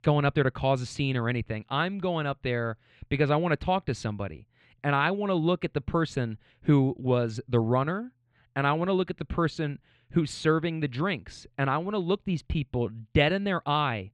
going up there to cause a scene or anything. I'm going up there because I want to talk to somebody. And I want to look at the person who was the runner. And I want to look at the person who's serving the drinks. And I want to look these people dead in their eye